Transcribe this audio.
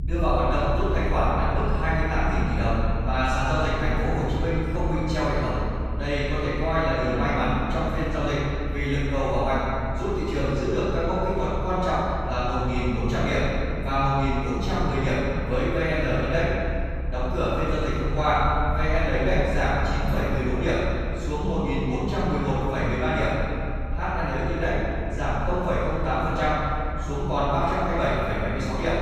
đưa vào hoạt động giúp thanh khoản đạt mức 28.000 tỷ đồng mà sàn giao dịch thành phố Hồ Chí Minh không bị treo hệ thống. Đây có thể coi là điều may mắn trong phiên giao dịch vì lực cầu vào mạnh giúp thị trường giữ được các mốc kỹ thuật quan trọng là 1.400 điểm và 1.410 điểm với VN Index. Đóng cửa phiên giao dịch hôm qua, VN Index giảm 9,14 điểm xuống 1.411,13 điểm. HNX Index giảm 0,08% xuống còn 327,76 điểm